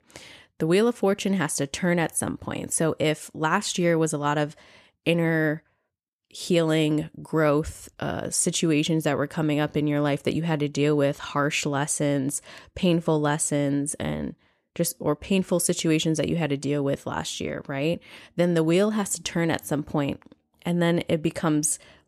the wheel of fortune has to turn at some point so if last year was a lot of inner healing growth uh, situations that were coming up in your life that you had to deal with harsh lessons painful lessons and just or painful situations that you had to deal with last year right then the wheel has to turn at some point and then it becomes